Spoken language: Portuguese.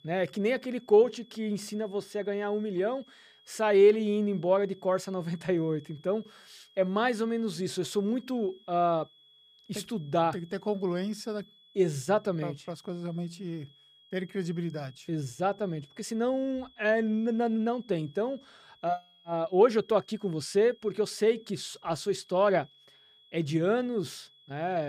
né? É que nem aquele coach que ensina você a ganhar um milhão, sai ele e indo embora de Corsa 98. Então, é mais ou menos isso. Eu sou muito a uh, estudar. Que, tem que ter congruência. Na... Exatamente. Para as coisas realmente... Ter credibilidade. Exatamente. Porque senão, não tem. Então... Uh, uh, hoje eu estou aqui com você porque eu sei que a sua história é de anos. Né?